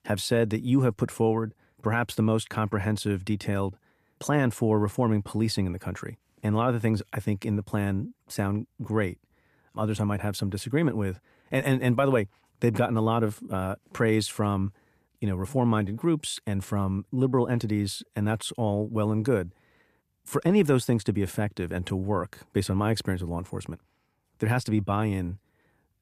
have said that you have put forward perhaps the most comprehensive, detailed plan for reforming policing in the country. And a lot of the things I think in the plan sound great. Others I might have some disagreement with and and And by the way, they've gotten a lot of uh, praise from you know reform-minded groups and from liberal entities and that's all well and good. For any of those things to be effective and to work, based on my experience with law enforcement, there has to be buy-in